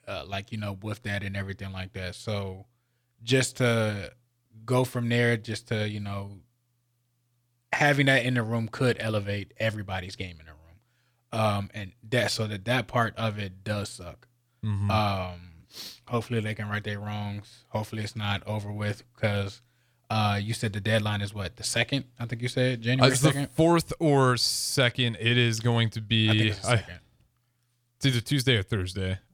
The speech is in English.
like you know, with that and everything like that. So. Just to go from there, just to you know, having that in the room could elevate everybody's game in the room. Um, and that so that that part of it does suck. Mm-hmm. Um, hopefully, they can right their wrongs. Hopefully, it's not over with because uh, you said the deadline is what the second, I think you said, January 2nd? the fourth or second. It is going to be. I think it's the second. I- it's Either Tuesday or Thursday,